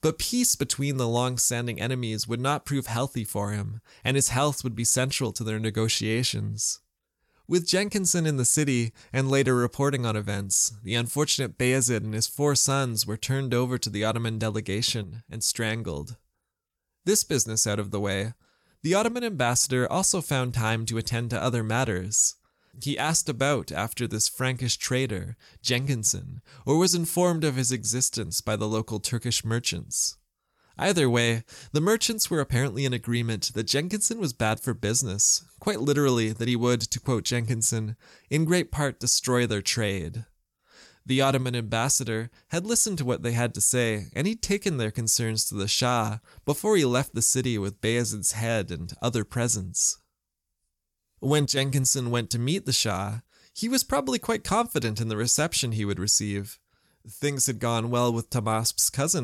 but peace between the long-standing enemies would not prove healthy for him, and his health would be central to their negotiations. With Jenkinson in the city and later reporting on events, the unfortunate Bayezid and his four sons were turned over to the Ottoman delegation and strangled. This business out of the way, the Ottoman ambassador also found time to attend to other matters. He asked about after this Frankish trader, Jenkinson, or was informed of his existence by the local Turkish merchants. Either way, the merchants were apparently in agreement that Jenkinson was bad for business, quite literally, that he would, to quote Jenkinson, in great part destroy their trade. The Ottoman ambassador had listened to what they had to say and he'd taken their concerns to the Shah before he left the city with Bayezid's head and other presents. When Jenkinson went to meet the Shah, he was probably quite confident in the reception he would receive. Things had gone well with Tamasp's